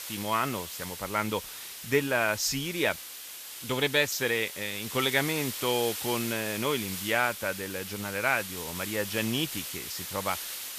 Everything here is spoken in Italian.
anno, stiamo parlando della Siria. Dovrebbe essere in collegamento con noi l'inviata del giornale radio, Maria Gianniti, che si trova